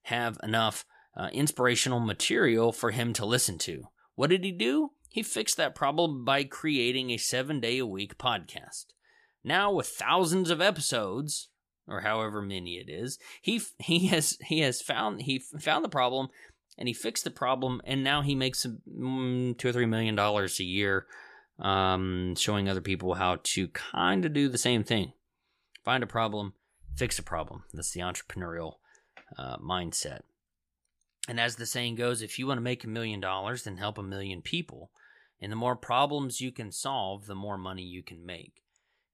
have enough uh, inspirational material for him to listen to. What did he do? He fixed that problem by creating a seven day a week podcast. Now with thousands of episodes. Or however many it is. He, he has, he has found, he found the problem and he fixed the problem, and now he makes two or three million dollars a year um, showing other people how to kind of do the same thing. Find a problem, fix a problem. That's the entrepreneurial uh, mindset. And as the saying goes, if you want to make a million dollars, then help a million people. And the more problems you can solve, the more money you can make.